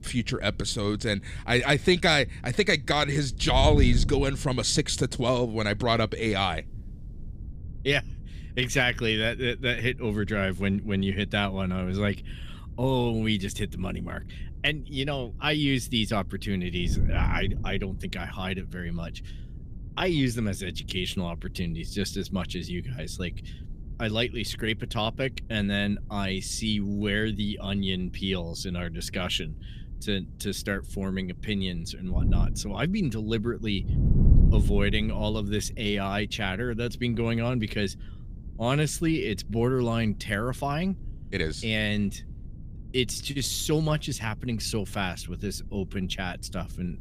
future episodes. And I, I, think I, I think I got his jollies going from a six to twelve when I brought up AI. Yeah, exactly. That that, that hit overdrive when when you hit that one. I was like, oh, we just hit the money mark. And you know, I use these opportunities. I I don't think I hide it very much. I use them as educational opportunities just as much as you guys. Like I lightly scrape a topic and then I see where the onion peels in our discussion to to start forming opinions and whatnot. So I've been deliberately avoiding all of this AI chatter that's been going on because honestly, it's borderline terrifying. It is. And it's just so much is happening so fast with this open chat stuff. And